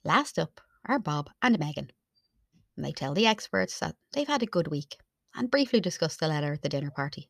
Last up are Bob and Megan. And they tell the experts that they've had a good week and briefly discuss the letter at the dinner party.